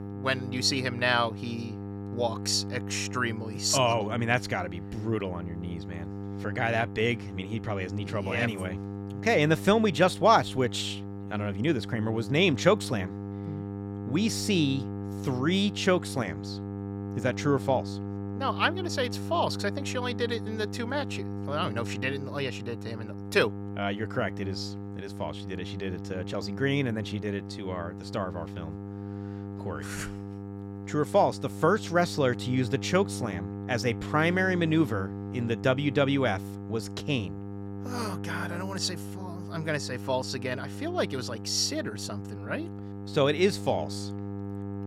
when you see him now he walks extremely slow oh I mean that's got to be brutal on your knees man for a guy that big I mean he probably has knee trouble yep. anyway okay in the film we just watched which I don't know if you knew this Kramer was named chokeslam mm-hmm. we see three choke slams is that true or false no I'm gonna say it's false because I think she only did it in the two matches well, I don't know if she did it in the... oh yeah she did it to him in the two uh, you're correct. It is it is false. She did it. She did it to Chelsea Green, and then she did it to our the star of our film, Corey. True or false? The first wrestler to use the choke slam as a primary maneuver in the WWF was Kane. Oh God, I don't want to say false. I'm gonna say false again. I feel like it was like Sid or something, right? So it is false.